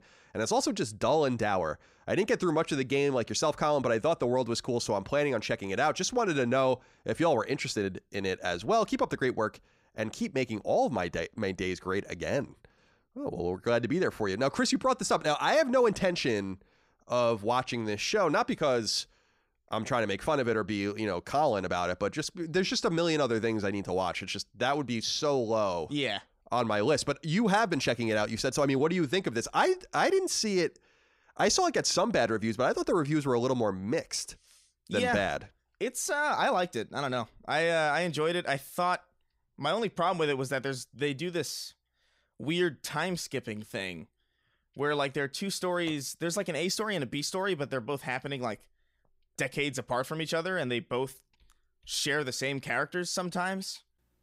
And it's also just dull and dour. I didn't get through much of the game, like yourself, Colin, but I thought the world was cool. So I'm planning on checking it out. Just wanted to know if y'all were interested in it as well. Keep up the great work and keep making all of my, day- my days great again. Well, well, we're glad to be there for you. Now, Chris, you brought this up. Now, I have no intention of watching this show, not because. I'm trying to make fun of it or be, you know, Colin about it, but just there's just a million other things I need to watch. It's just that would be so low, yeah, on my list. But you have been checking it out. You said so. I mean, what do you think of this? I I didn't see it. I saw it get some bad reviews, but I thought the reviews were a little more mixed than yeah. bad. It's uh, I liked it. I don't know. I uh, I enjoyed it. I thought my only problem with it was that there's they do this weird time skipping thing where like there are two stories. There's like an A story and a B story, but they're both happening like. Decades apart from each other and they both share the same characters sometimes.